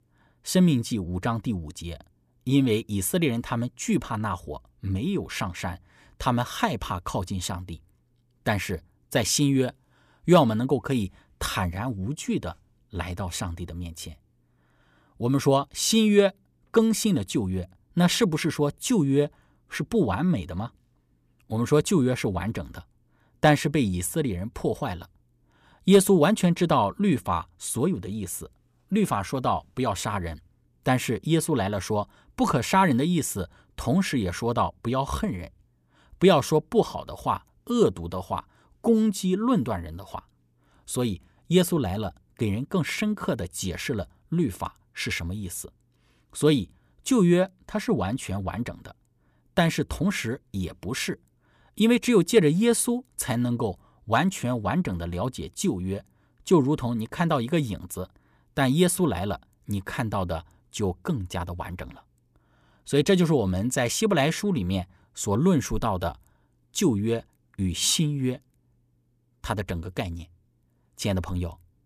，《生命记》五章第五节，因为以色列人他们惧怕那火，没有上山，他们害怕靠近上帝。但是在新约，愿我们能够可以坦然无惧的来到上帝的面前。我们说新约更新了旧约，那是不是说旧约是不完美的吗？我们说旧约是完整的，但是被以色列人破坏了。耶稣完全知道律法所有的意思。律法说到不要杀人，但是耶稣来了说，说不可杀人的意思，同时也说到不要恨人，不要说不好的话、恶毒的话、攻击论断人的话。所以耶稣来了，给人更深刻的解释了律法是什么意思。所以旧约它是完全完整的，但是同时也不是，因为只有借着耶稣才能够。完全完整的了解旧约，就如同你看到一个影子，但耶稣来了，你看到的就更加的完整了。所以这就是我们在希伯来书里面所论述到的旧约与新约，它的整个概念。亲爱的朋友